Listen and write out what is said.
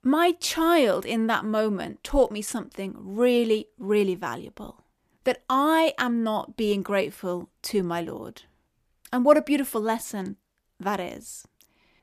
My child in that moment taught me something really, really valuable that I am not being grateful to my Lord. And what a beautiful lesson that is.